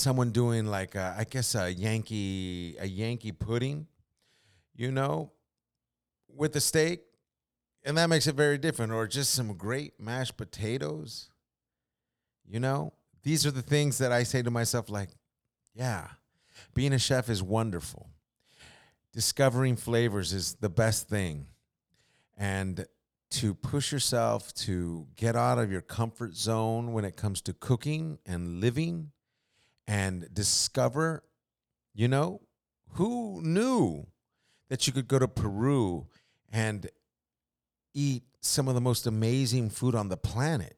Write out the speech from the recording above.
someone doing like a, i guess a yankee a yankee pudding you know with a steak and that makes it very different or just some great mashed potatoes you know these are the things that i say to myself like yeah, being a chef is wonderful. Discovering flavors is the best thing. And to push yourself to get out of your comfort zone when it comes to cooking and living and discover, you know, who knew that you could go to Peru and eat some of the most amazing food on the planet?